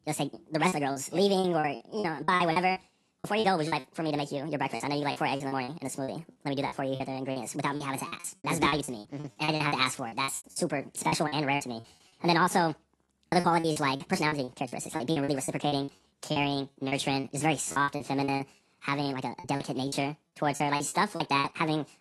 let's say, the rest of the girls yeah. leaving or, you know, bye, whatever. Before you go, would you like for me to make you your breakfast? I know you like four eggs in the morning and a smoothie let me do that for you here, at the ingredients, without me having to ask. That's mm-hmm. value to me. Mm-hmm. And I didn't have to ask for it. That's super special and rare to me. And then also other qualities like personality characteristics, like being really reciprocating, caring, nurturing, just very soft and feminine, having like a, a delicate nature towards her, like stuff like that, having